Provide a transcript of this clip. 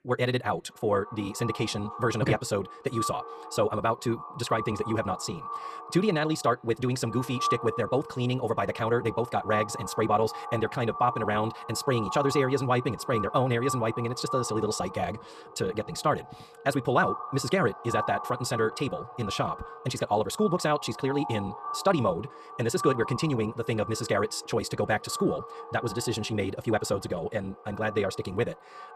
were edited out for the syndication version of okay. the episode that you saw. So I'm about to describe things that you have not seen. Tootie and Natalie start with doing some goofy shtick with they're both cleaning over by the counter. They both got rags and spray bottles, and they're kind of bopping around and spraying each other's areas and wiping and spraying their own areas and wiping. And it's just a silly little sight gag to get things started. As we pull out, Mrs. Garrett is at that front and center table in the shop. And she's got all of her school books out. She's clearly in study mode. And this is good. We're continuing the thing of Mrs. Garrett's choice to go back to school. That was a decision she made a few episodes ago. And I'm glad they are sticking with it